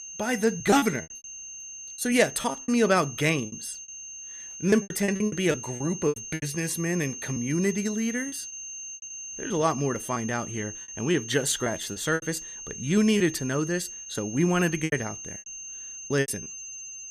by the governor. So yeah, talk to me about games. And then pretending to be a group of businessmen and community leaders? There's a lot more to find out here, and we have just scratched the surface, but you needed to know this, so we wanted to get it out there. Listen,